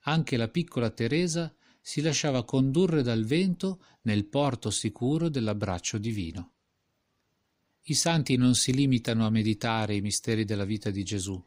anche la piccola Teresa si lasciava condurre dal vento nel porto sicuro dell'abbraccio divino. I santi non si limitano a meditare i misteri della vita di Gesù.